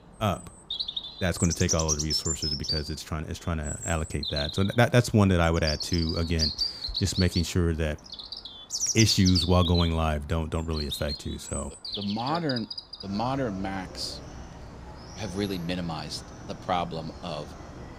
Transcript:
up, that's going to take all of the resources because it's trying it's trying to allocate that. So that, that's one that I would add to again, just making sure that issues while going live don't don't really affect you. So the modern yeah. the modern Macs. Have really minimized the problem of